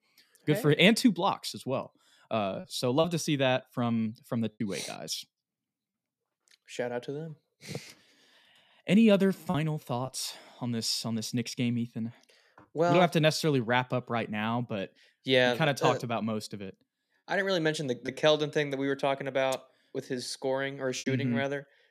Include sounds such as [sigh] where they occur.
good hey. for him. and two blocks as well. Uh, so love to see that from from the two way guys. Shout out to them. [laughs] Any other final thoughts on this on this Knicks game, Ethan? Well, we don't have to necessarily wrap up right now, but yeah, kind of uh, talked about most of it i didn't really mention the, the keldon thing that we were talking about with his scoring or his shooting mm-hmm. rather